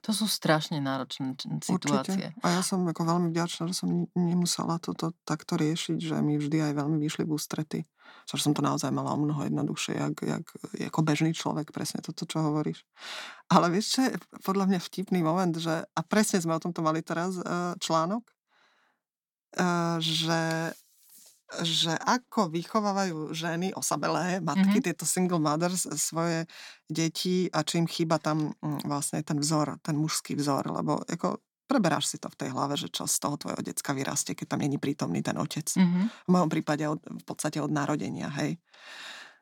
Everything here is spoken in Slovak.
To sú strašne náročné situácie. A ja som veľmi vďačná, že som nemusela toto takto riešiť, že mi vždy aj veľmi vyšli ústrety. Čo som to naozaj mala o mnoho jednoduchšie, jak, jak, ako bežný človek, presne toto, čo hovoríš. Ale vieš, čo je podľa mňa vtipný moment, že, a presne sme o tomto mali teraz to článok, že, že ako vychovávajú ženy, osabelé matky, tieto single mothers, svoje deti a čím chýba tam vlastne ten vzor, ten mužský vzor, lebo ako Preberáš si to v tej hlave, že čo z toho tvojho detska vyrastie, keď tam nie prítomný ten otec. Mm-hmm. V mojom prípade od, v podstate od narodenia, hej.